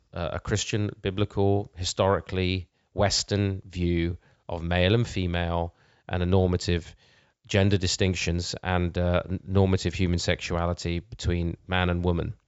uh, a Christian biblical historically Western view of male and female and a normative gender distinctions and uh, normative human sexuality between man and woman